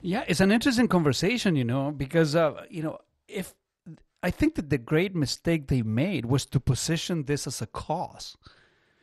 Yeah, it's an interesting conversation, you know, because, uh, you know, if I think that the great mistake they made was to position this as a cause,